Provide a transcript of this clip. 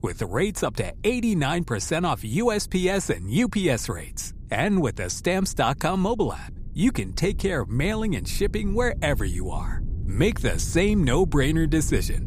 with rates up to 89% off USPS and UPS rates. And with the stamps.com mobile app, you can take care of mailing and shipping wherever you are. Make the same no-brainer decision